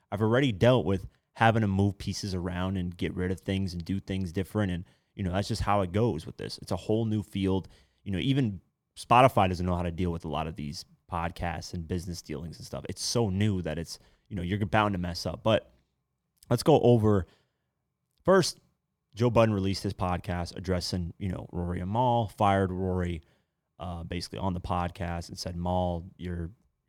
I've already dealt with having to move pieces around and get rid of things and do things different. And you know, that's just how it goes with this. It's a whole new field. You know, even Spotify doesn't know how to deal with a lot of these. Podcasts and business dealings and stuff. It's so new that it's you know you're bound to mess up. But let's go over first. Joe Budden released his podcast addressing you know Rory and Mall fired Rory uh basically on the podcast and said Mall you're